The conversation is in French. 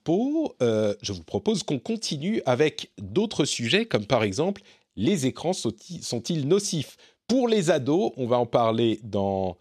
Euh, je vous propose qu'on continue avec d'autres sujets comme par exemple les écrans sont-ils nocifs pour les ados, on va en parler